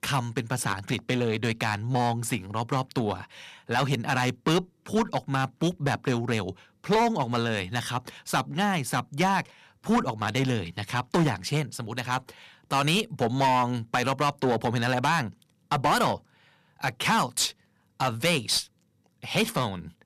คำเป็นภาษาอังกฤษไปเลยโดยการมองสิ่งรอบๆตัวแล้วเห็นอะไรปุ๊บพูดออกมาปุ๊บแบบเร็วๆพโล่งออกมาเลยนะครับสับง่ายสับยากพูดออกมาได้เลยนะครับตัวอย่างเช่นสมมตินะครับตอนนี้ผมมองไปรอบๆตัวผมเห็นอะไรบ้าง a bottle a couch a vase a headphone